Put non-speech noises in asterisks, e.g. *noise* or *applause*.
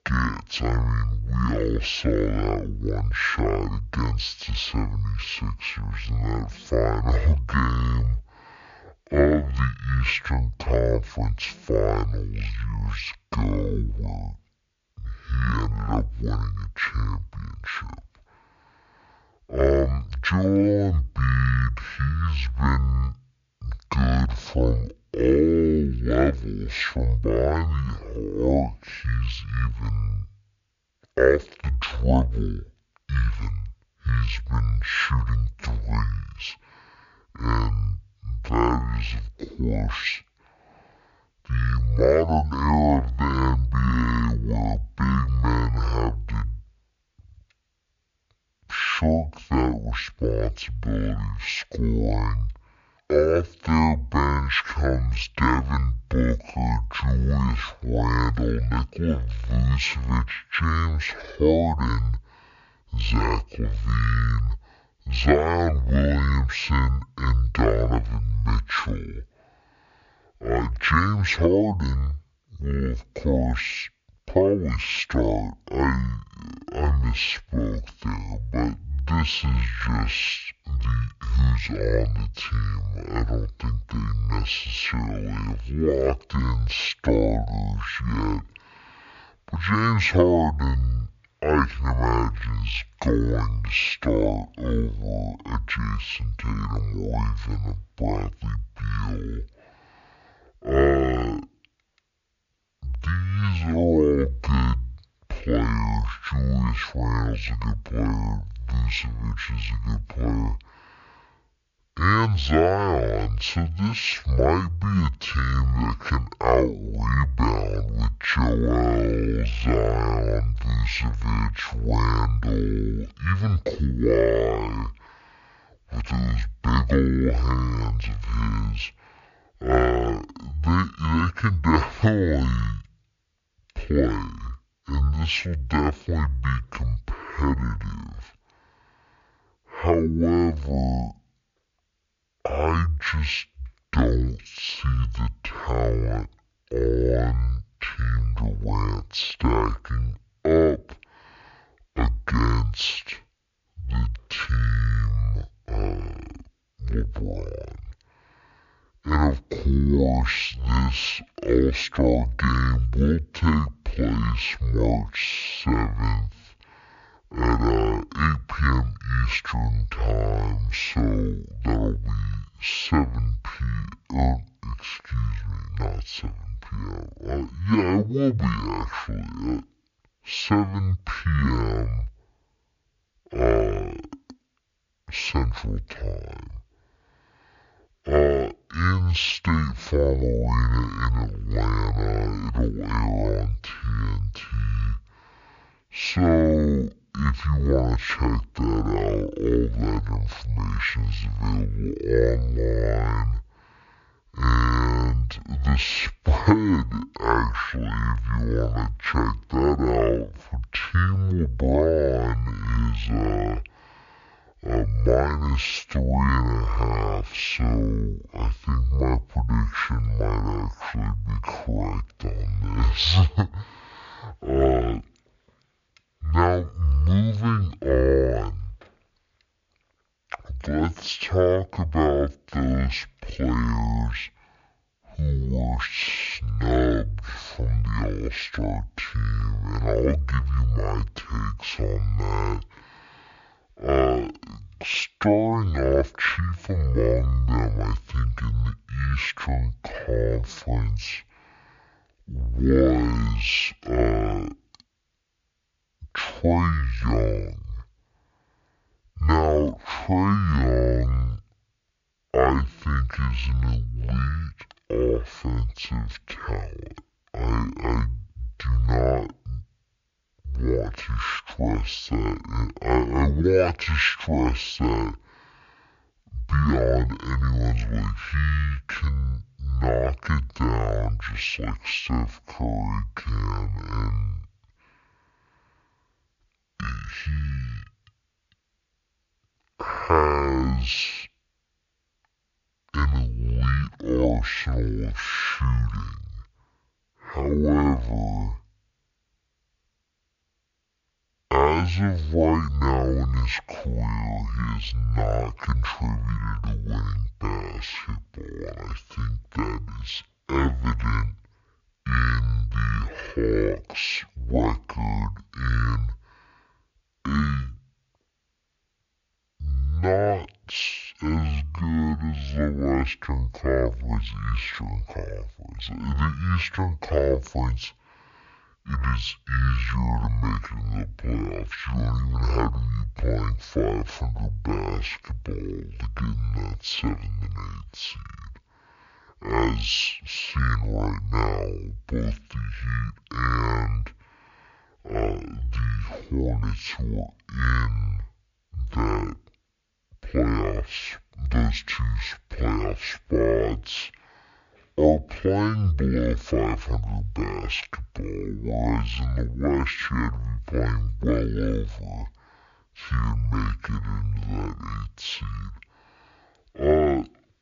gets. I mean, we all saw that one shot against the 76ers in that final game of the Eastern Conference finals years ago, where. He ended up winning a championship. Um, Joel Embiid, he's been good from all levels. From behind the arc, he's even off the dribble, even. He's been shooting threes. And that is, of course, the modern era of the NBA where big men have to shirk that responsibility of scoring. Off their bench comes Devin Booker, Julius Randle, Nikola Vucevic, James Harden, Zach Levine, Zion Williamson, and Donovan Mitchell. Uh, James Harden will of course probably start. I I misspoke there, but this is just the who's on the team. I don't think they necessarily have locked in starters yet. But James Harden, I can imagine is going to start over a Jason Tatum or even a Bradley Beal. Uh, these are all good players. Julius Randle's a good player. Vucevic is a good player. And Zion. So this might be a team that can out-rebound with Joel, Zion, Vucevic, Randall, even Kawhi with those big old hands of his. Uh, they, they can definitely play and this will definitely be competitive however i just don't see the talent on team durant stacking up against the team uh, lebron and of course this all-star game will take place march 7th at uh, 8 p.m eastern time so that'll be 7 p.m excuse me not 7 p.m uh, yeah it will be actually at 7 p.m uh, central time In State Farm Arena in Atlanta, it'll air on TNT. So, if you want to check that out, all that information is available online. And the spread, actually, if you want to check that out for Team LeBron, is a minus three and a half. So, I think my prediction might actually be correct on this. *laughs* Uh, Now, moving on, let's talk about those players who were snubbed from the All Star team, and I'll give you my takes on that. Uh, starting off, chief among them, I think, in the Eastern Conference was uh, Trey Young. Now, Trey Young, I think, is an elite offensive talent. I, I do not want to stress that. I, I want to stress that beyond anyone's belief. He can knock it down just like Steph Curry can, and he has an elite arsenal of shooting. However, as of right now in his career he has not contributed to winning basketball and i think that is evident in the hawks record in a not as good as the western conference eastern conference the eastern conference it is easier to make it into the playoffs you don't even have to be playing 500 basketball to get in that seventh and eighth seed as seen right now both the heat and uh, the hornets who are in that playoffs those two playoff spots are playing below 500 basketball, whereas in the West, you had to be playing well over to even make it into that eighth seed. Uh,